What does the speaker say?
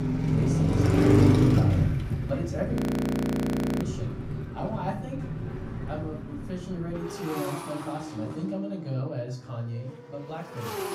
wasting his time learning about it, but it's everywhere. appropriation. I want. I think I'm officially ready to announce my costume. I think I'm gonna go as Kanye, but black faced.